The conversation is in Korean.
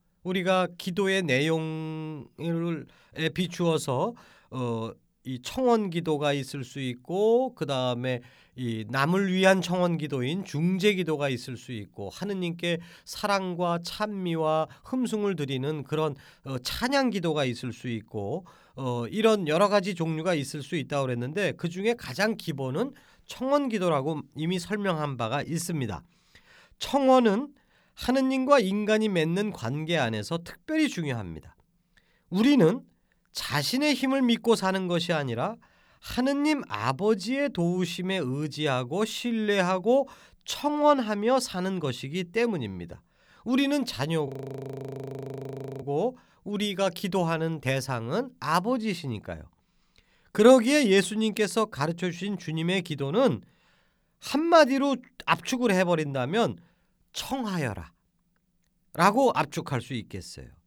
우리가 기도의 내용을에 비추어서 어이 청원 기도가 있을 수 있고 그 다음에 이 남을 위한 청원기도인 중재기도가 있을 수 있고, 하느님께 사랑과 찬미와 흠숭을 드리는 그런 찬양기도가 있을 수 있고, 어 이런 여러 가지 종류가 있을 수 있다고 그는데 그중에 가장 기본은 청원기도라고 이미 설명한 바가 있습니다. 청원은 하느님과 인간이 맺는 관계 안에서 특별히 중요합니다. 우리는 자신의 힘을 믿고 사는 것이 아니라. 하느님 아버지의 도우심에 의지하고 신뢰하고 청원하며 사는 것이기 때문입니다. 우리는 자녀고 우리가 기도하는 대상은 아버지시니까요. 그러기에 예수님께서 가르쳐 주신 주님의 기도는 한마디로 압축을 해 버린다면 청하여라. 라고 압축할 수 있겠어요.